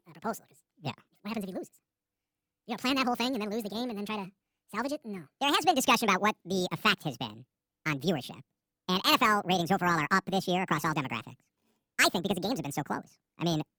a proposal because yeah, what happens if he loses? You gonna know, plan that whole thing and then lose the game and then try to salvage it? No. There has been discussion about what the effect has been on viewership, and NFL ratings overall are up this year across yes. all demographics. I think because the games have been so close. I mean,